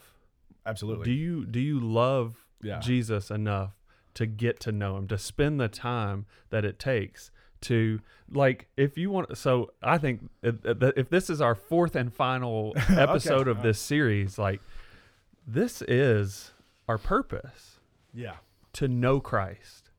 Absolutely. Do you do you love yeah. Jesus enough to get to know Him to spend the time that it takes? To like, if you want, so I think that if, if this is our fourth and final episode okay. of this series, like, this is our purpose, yeah, to know Christ.